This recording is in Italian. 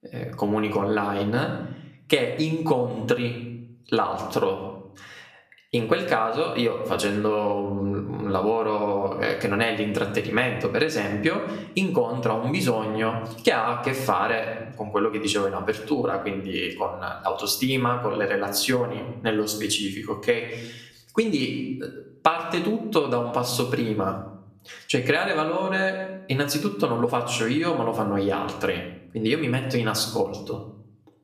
comunico online che incontri l'altro. In quel caso, io facendo un lavoro che non è l'intrattenimento, per esempio, incontro un bisogno che ha a che fare con quello che dicevo in apertura, quindi con l'autostima, con le relazioni nello specifico, ok? Quindi parte tutto da un passo prima. Cioè, creare valore innanzitutto non lo faccio io, ma lo fanno gli altri. Quindi, io mi metto in ascolto,